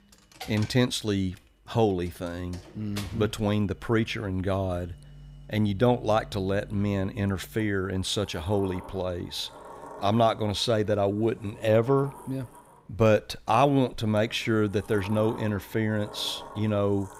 intensely holy thing mm-hmm. between the preacher and God, and you don't like to let men interfere in such a holy place. I'm not going to say that I wouldn't ever, yeah. but I want to make sure that there's no interference, you know,